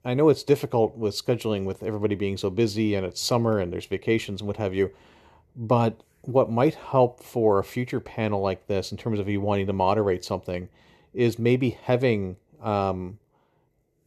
I know it's difficult with scheduling with everybody being so busy and it's summer and there's vacations and what have you but what might help for a future panel like this in terms of you wanting to moderate something is maybe having um,